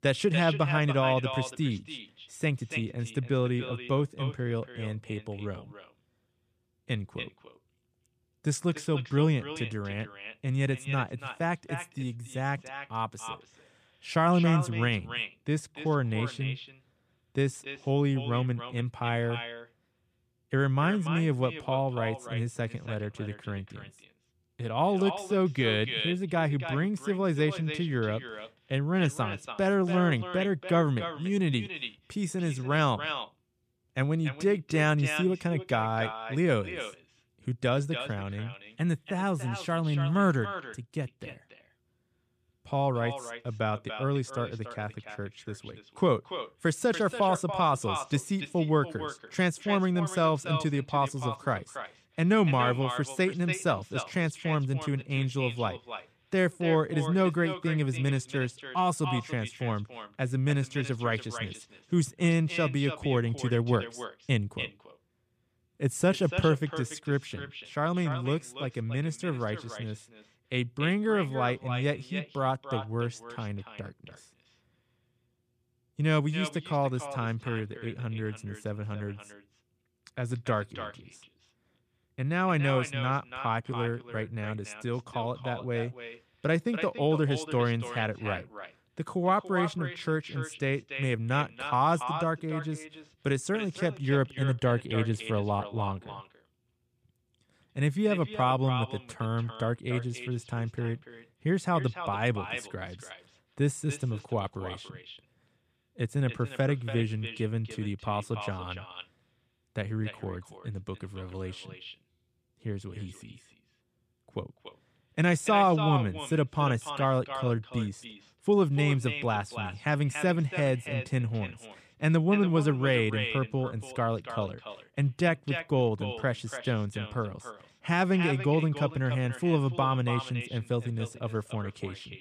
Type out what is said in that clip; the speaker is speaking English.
that should have behind it all the prestige, sanctity, and stability of both Imperial and Papal Rome. End quote. This looks so brilliant to Durant, and yet it's not. In fact, it's the exact opposite. Charlemagne's reign, this coronation, this holy Roman Empire. It reminds me of what Paul writes in his second letter to the Corinthians. It all looks so good. Here's a guy who brings civilization to Europe and Renaissance, better learning, better government, unity, peace in his realm. And when you dig down, you see what kind of guy Leo is who does the crowning and the thousands Charlemagne murdered to get there. Paul writes about the early start of the Catholic Church this week. Quote, for such are false apostles, deceitful workers, transforming themselves into the apostles of Christ. And no marvel, for Satan himself is transformed into an angel of light. Therefore, it is no great thing if his ministers also be transformed as the ministers of righteousness, whose end shall be according to their works. End quote. It's such a perfect description. Charlemagne looks like a minister of righteousness, a bringer of light, and yet he brought the worst kind of darkness. You know, we used to call this time period of the 800s and the 700s as the Dark Ages. And now I know it's not popular right now to still call it that way, but I think the older historians had it right. The cooperation of church and state may have not caused the Dark Ages, but it certainly kept Europe in the Dark Ages for a lot longer. And if you have a problem with the term Dark Ages for this time period, here's how the Bible describes this system of cooperation. It's in a prophetic vision given to the apostle John that he records in the book of Revelation. Here's what he sees. Quote, "And I saw a woman sit upon a scarlet-colored beast, full of names of blasphemy, having seven heads and ten horns, and the woman was arrayed in purple and scarlet color." And decked with gold and precious stones and pearls, having a golden cup in her hand full of abominations and filthiness of her fornication.